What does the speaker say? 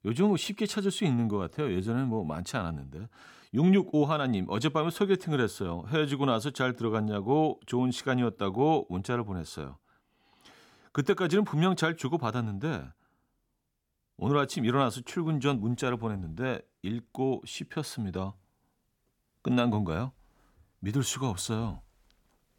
요즘 쉽게 찾을 수 있는 것 같아요. 예전엔 뭐 많지 않았는데. 6651나님 어젯밤에 소개팅을 했어요. 헤어지고 나서 잘 들어갔냐고 좋은 시간이었다고 문자를 보냈어요. 그때까지는 분명 잘 주고 받았는데, 오늘 아침 일어나서 출근 전 문자를 보냈는데, 읽고 씹혔습니다. 끝난 건가요? 믿을 수가 없어요.